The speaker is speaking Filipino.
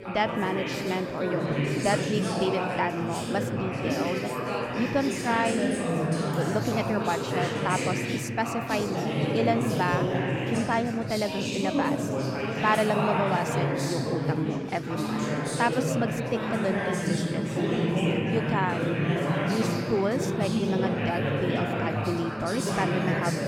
debt management or yung debt repayment plan mo mas detailed you can try looking at your budget tapos specify mo ilan ba yung kaya mo talagang ilabas para lang mabawasan yung utang mo every month tapos mag-stick ka doon consistently. you can use tools like yung mga debt payoff calculators para may help